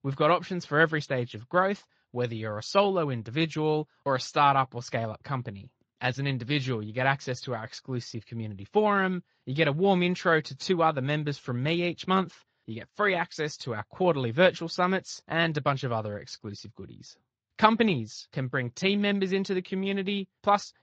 We've got options for every stage of growth, whether you're a solo individual or a startup or scale up company. As an individual, you get access to our exclusive community forum, you get a warm intro to two other members from me each month, you get free access to our quarterly virtual summits, and a bunch of other exclusive goodies. Companies can bring team members into the community. Plus,